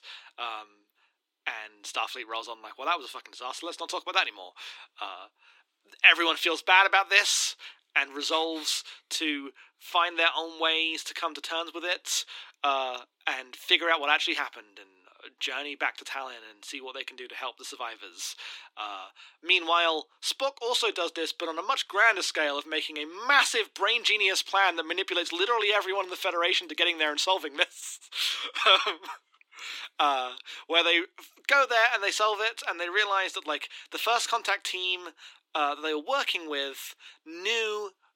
um, and Starfleet rolls on like, well, that was a fucking disaster. Let's not talk about that anymore. Uh, everyone feels bad about this and resolves to find their own ways to come to terms with it. Uh, and figure out what actually happened and journey back to tallinn and see what they can do to help the survivors uh, meanwhile spock also does this but on a much grander scale of making a massive brain genius plan that manipulates literally everyone in the federation to getting there and solving this um, uh, where they go there and they solve it and they realize that like the first contact team uh, that they were working with knew